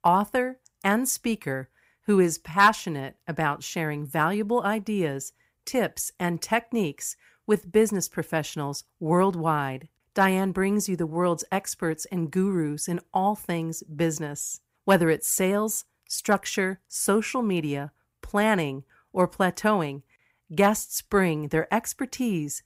author, and speaker who is passionate about sharing valuable ideas, tips, and techniques with business professionals worldwide. Diane brings you the world's experts and gurus in all things business, whether it's sales, structure, social media, planning, or plateauing, guests bring their expertise